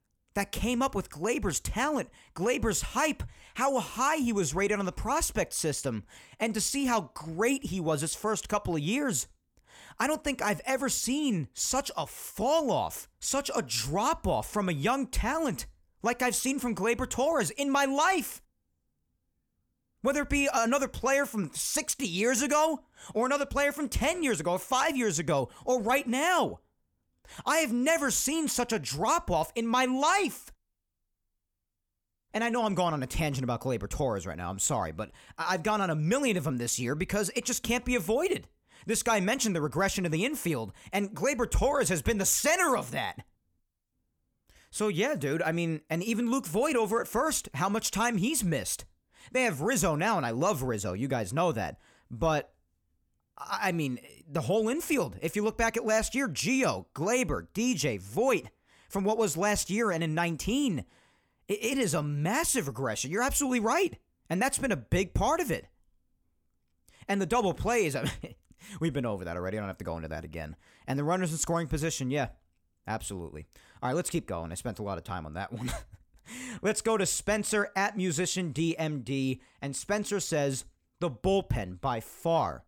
that came up with Glaber's talent, Glaber's hype, how high he was rated on the prospect system, and to see how great he was his first couple of years. I don't think I've ever seen such a fall off, such a drop off from a young talent like I've seen from Glaber Torres in my life. Whether it be another player from 60 years ago, or another player from 10 years ago, or five years ago, or right now. I have never seen such a drop off in my life. And I know I'm going on a tangent about Glaber Torres right now, I'm sorry, but I've gone on a million of them this year because it just can't be avoided. This guy mentioned the regression of the infield, and Glaber Torres has been the center of that. So, yeah, dude, I mean, and even Luke Void over at first, how much time he's missed. They have Rizzo now, and I love Rizzo. You guys know that. But, I mean, the whole infield, if you look back at last year, Gio, Glaber, DJ, Voight, from what was last year and in 19, it is a massive regression. You're absolutely right. And that's been a big part of it. And the double plays, I mean, we've been over that already. I don't have to go into that again. And the runners in scoring position, yeah, absolutely. All right, let's keep going. I spent a lot of time on that one. Let's go to Spencer at Musician DMD and Spencer says the bullpen by far.